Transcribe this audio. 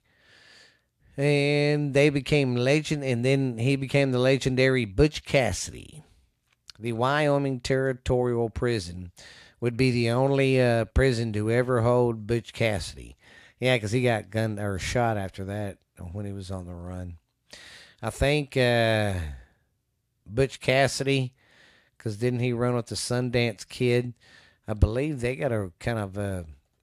and they became legend and then he became the legendary butch cassidy the wyoming territorial prison would be the only uh, prison to ever hold butch cassidy yeah cause he got gun or shot after that when he was on the run i think uh, butch cassidy cause didn't he run with the sundance kid i believe they got a kind of a